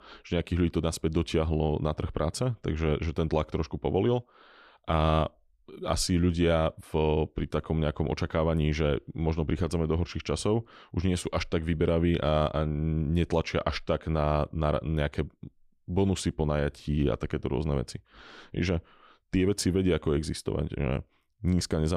že nejakých ľudí to naspäť dotiahlo na trh práce, takže že ten tlak trošku povolil a asi ľudia v, pri takom nejakom očakávaní, že možno prichádzame do horších časov, už nie sú až tak vyberaví a, a netlačia až tak na, na nejaké bonusy po najatí a takéto rôzne veci. Takže, tie veci vedia, ako existovať. Nízka